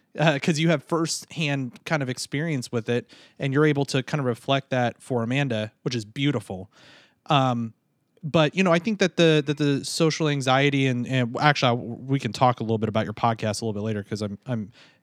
because uh, you have firsthand kind of experience with it and you're able to kind of reflect that for Amanda which is beautiful um but you know I think that the that the social anxiety and, and actually I, we can talk a little bit about your podcast a little bit later because I'm I'm